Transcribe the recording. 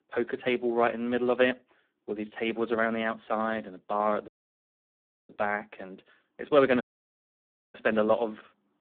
poker table right in the middle of it. With these tables around the outside and a bar at the back, and it's where we're going to spend a lot of